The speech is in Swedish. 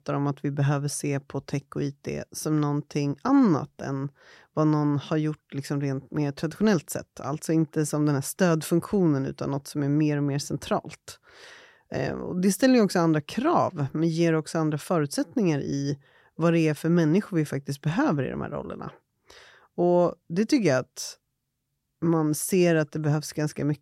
om att vi behöver se på tech och IT som någonting annat än vad någon har gjort liksom rent mer traditionellt sett. Alltså inte som den här stödfunktionen utan något som är mer och mer centralt. Det ställer också andra krav men ger också andra förutsättningar i vad det är för människor vi faktiskt behöver i de här rollerna. Och det tycker jag att man ser att det behövs ganska